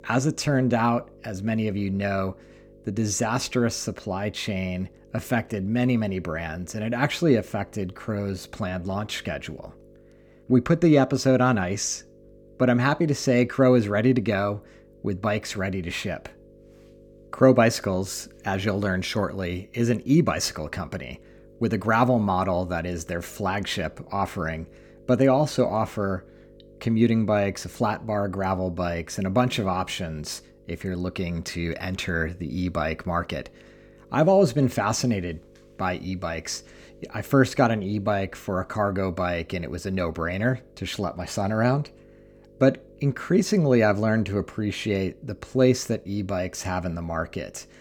As it turned out, as many of you know, the disastrous supply chain affected many, many brands, and it actually affected Crow's planned launch schedule. We put the episode on ice, but I'm happy to say Crow is ready to go with bikes ready to ship. Crow Bicycles, as you'll learn shortly, is an e bicycle company with a gravel model that is their flagship offering. But they also offer commuting bikes, flat bar gravel bikes, and a bunch of options if you're looking to enter the e bike market. I've always been fascinated by e bikes. I first got an e bike for a cargo bike, and it was a no brainer to schlep my son around. But increasingly i've learned to appreciate the place that e-bikes have in the market